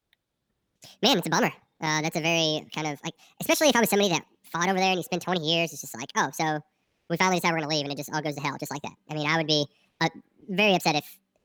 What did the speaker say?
Man, it's a bummer. Uh that's a very kind of like Especially if I was somebody that fought over there and you spend twenty years, it's just like, oh, so we finally decide we're gonna leave, and it just all goes to hell, just like that. I mean, I would be a very upset if